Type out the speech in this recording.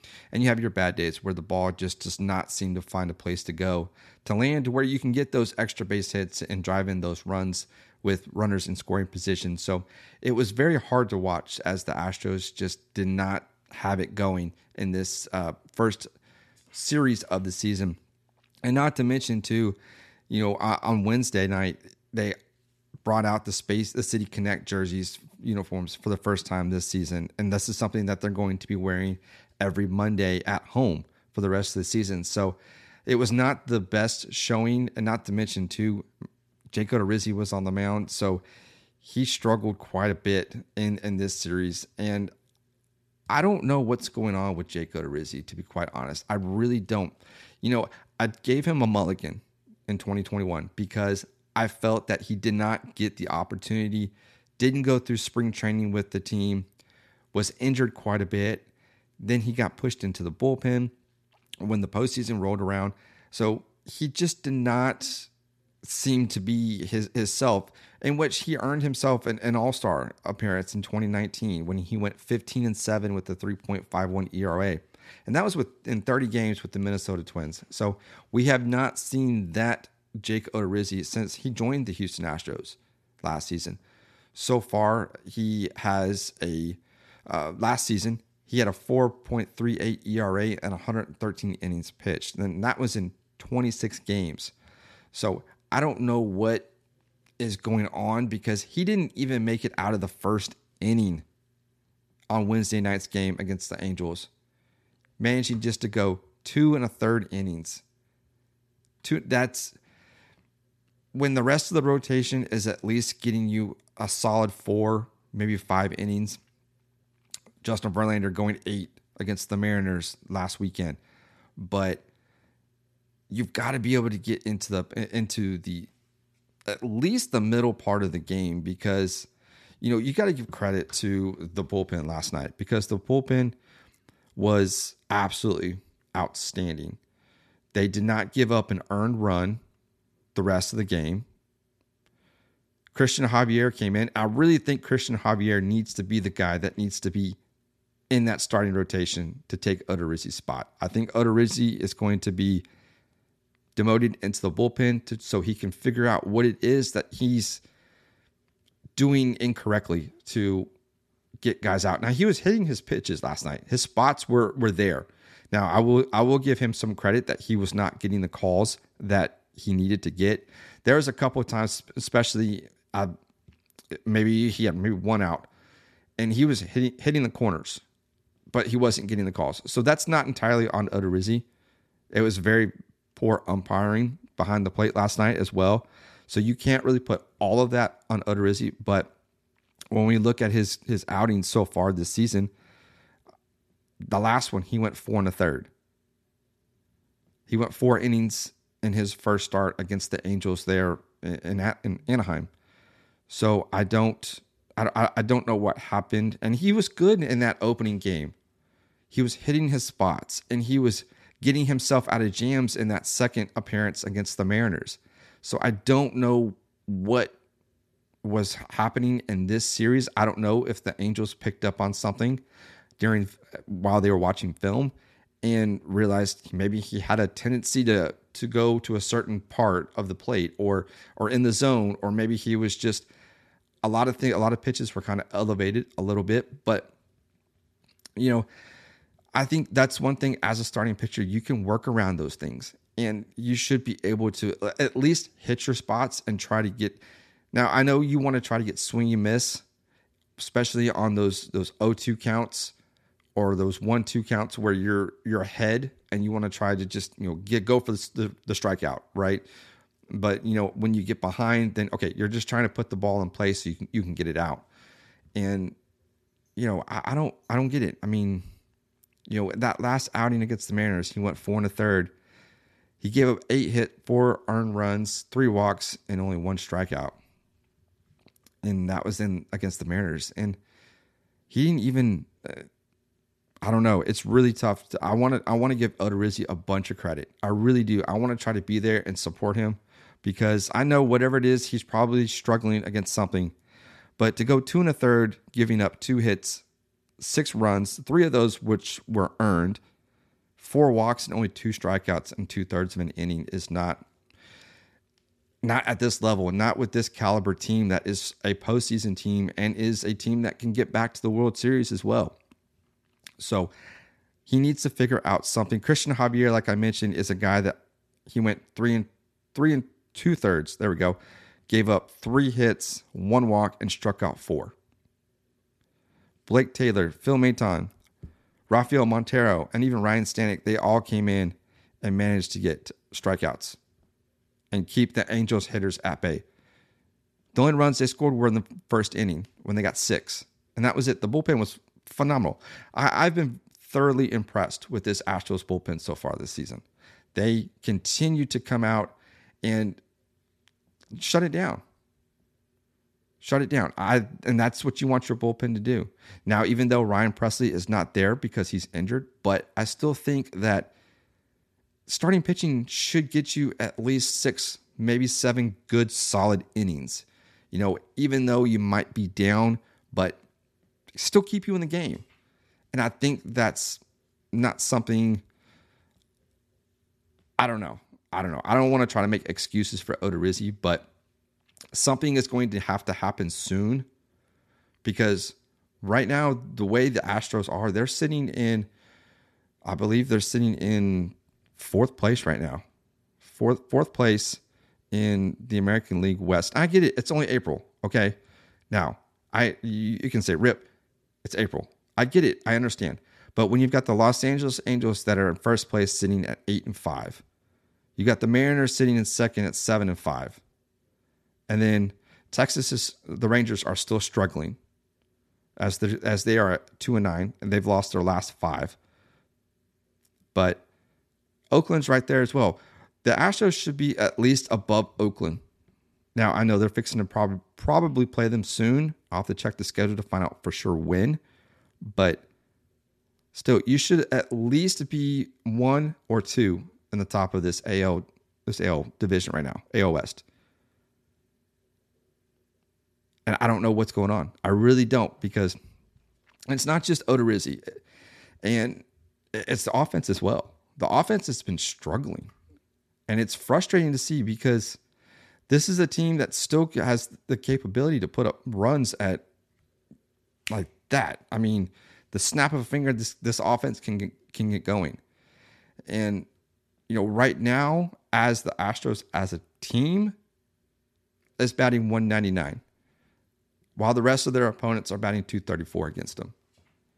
and you have your bad days where the ball just does not seem to find a place to go to land where you can get those extra base hits and drive in those runs with runners in scoring positions so it was very hard to watch as the astros just did not have it going in this uh, first series of the season and not to mention too you know on wednesday night they brought out the space the city connect jerseys uniforms for the first time this season and this is something that they're going to be wearing every Monday at home for the rest of the season so it was not the best showing and not to mention too Jake Gutierrez was on the mound so he struggled quite a bit in in this series and I don't know what's going on with Jake Gutierrez to be quite honest I really don't you know I gave him a mulligan in 2021 because i felt that he did not get the opportunity didn't go through spring training with the team was injured quite a bit then he got pushed into the bullpen when the postseason rolled around so he just did not seem to be his, his self in which he earned himself an, an all-star appearance in 2019 when he went 15 and 7 with the 3.51 era and that was in 30 games with the minnesota twins so we have not seen that Jake O'Dorizzi since he joined the Houston Astros last season. So far, he has a uh, last season he had a four point three eight ERA and 113 innings pitched. And that was in 26 games. So I don't know what is going on because he didn't even make it out of the first inning on Wednesday night's game against the Angels. Managing just to go two and a third innings. Two that's when the rest of the rotation is at least getting you a solid 4 maybe 5 innings. Justin Verlander going 8 against the Mariners last weekend. But you've got to be able to get into the into the at least the middle part of the game because you know, you got to give credit to the bullpen last night because the bullpen was absolutely outstanding. They did not give up an earned run the rest of the game Christian Javier came in I really think Christian Javier needs to be the guy that needs to be in that starting rotation to take Rizzi spot I think Rizzi is going to be demoted into the bullpen to, so he can figure out what it is that he's doing incorrectly to get guys out now he was hitting his pitches last night his spots were were there now I will I will give him some credit that he was not getting the calls that he needed to get. There was a couple of times, especially, uh, maybe he had maybe one out, and he was hitting, hitting the corners, but he wasn't getting the calls. So that's not entirely on Uderizzi. It was very poor umpiring behind the plate last night as well. So you can't really put all of that on Uderizzi. But when we look at his his outings so far this season, the last one he went four and a third. He went four innings in his first start against the angels there in Anaheim. So I don't, I don't know what happened and he was good in that opening game. He was hitting his spots and he was getting himself out of jams in that second appearance against the Mariners. So I don't know what was happening in this series. I don't know if the angels picked up on something during while they were watching film and realized maybe he had a tendency to, to go to a certain part of the plate or or in the zone or maybe he was just a lot of thing a lot of pitches were kind of elevated a little bit but you know i think that's one thing as a starting pitcher you can work around those things and you should be able to at least hit your spots and try to get now i know you want to try to get swingy miss especially on those those 02 counts or those one two counts where you're you're ahead and you want to try to just you know get, go for the, the the strikeout right, but you know when you get behind then okay you're just trying to put the ball in place so you can you can get it out, and you know I, I don't I don't get it I mean you know that last outing against the Mariners he went four and a third he gave up eight hit four earned runs three walks and only one strikeout, and that was in against the Mariners and he didn't even uh, I don't know. It's really tough. I want to I want to give Odorizzi a bunch of credit. I really do. I want to try to be there and support him because I know whatever it is, he's probably struggling against something. But to go two and a third, giving up two hits, six runs, three of those which were earned, four walks and only two strikeouts and two thirds of an inning is not not at this level, and not with this caliber team that is a postseason team and is a team that can get back to the World Series as well. So he needs to figure out something. Christian Javier, like I mentioned, is a guy that he went three and three and two thirds. There we go. Gave up three hits, one walk, and struck out four. Blake Taylor, Phil Maton, Rafael Montero, and even Ryan Stanek—they all came in and managed to get strikeouts and keep the Angels' hitters at bay. The only runs they scored were in the first inning when they got six, and that was it. The bullpen was. Phenomenal. I, I've been thoroughly impressed with this Astros bullpen so far this season. They continue to come out and shut it down. Shut it down. I and that's what you want your bullpen to do. Now, even though Ryan Presley is not there because he's injured, but I still think that starting pitching should get you at least six, maybe seven good solid innings. You know, even though you might be down, but Still keep you in the game, and I think that's not something. I don't know. I don't know. I don't want to try to make excuses for Odorizzi, but something is going to have to happen soon because right now the way the Astros are, they're sitting in, I believe they're sitting in fourth place right now, fourth fourth place in the American League West. I get it. It's only April. Okay. Now I you can say rip it's april i get it i understand but when you've got the los angeles angels that are in first place sitting at eight and five you got the mariners sitting in second at seven and five and then texas is the rangers are still struggling as they as they are at two and nine and they've lost their last five but oakland's right there as well the astros should be at least above oakland now I know they're fixing to prob- probably play them soon. I'll have to check the schedule to find out for sure when. But still, you should at least be one or two in the top of this AL, this AL division right now, AL West. And I don't know what's going on. I really don't because it's not just Oda Rizzi And it's the offense as well. The offense has been struggling. And it's frustrating to see because this is a team that still has the capability to put up runs at like that. I mean, the snap of a finger, this, this offense can get, can get going. And you know right now, as the Astros as a team is batting 199 while the rest of their opponents are batting 234 against them.